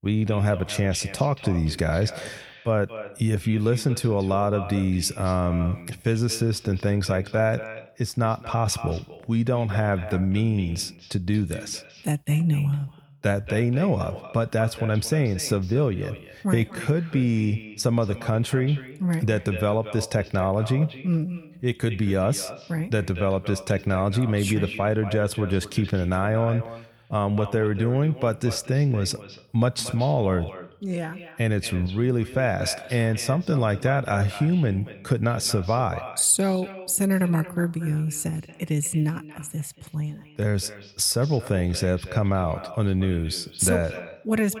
we don't have a chance to talk to these guys, but if you listen to a lot of these um, physicists and things like that, it's not possible, we don't have the means to do this that they know of, that they know of, but that's what I'm saying. Civilian, they could be. Some other country right. that developed this technology. Mm. It could be us right. that developed this technology. Maybe sure. the fighter jets were just keeping an eye on um, what they were doing, but this thing was much smaller. Yeah. And it's really fast. And something like that, a human could not survive. So, Senator Mark Rubio said, it is not of this planet. There's several things that have come out on the news so that. What is.